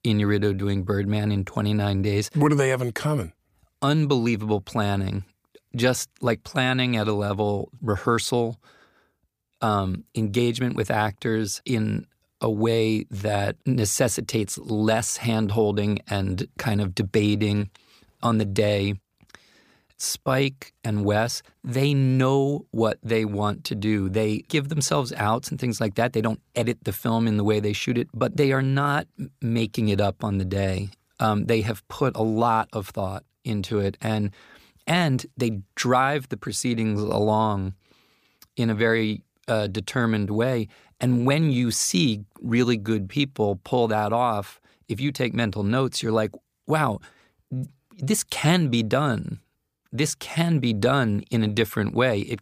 in Yurido doing birdman in 29 days what do they have in common unbelievable planning just like planning at a level rehearsal um, engagement with actors in a way that necessitates less hand-holding and kind of debating on the day Spike and Wes—they know what they want to do. They give themselves outs and things like that. They don't edit the film in the way they shoot it, but they are not making it up on the day. Um, they have put a lot of thought into it, and and they drive the proceedings along in a very uh, determined way. And when you see really good people pull that off, if you take mental notes, you are like, "Wow, this can be done." this can be done in a different way it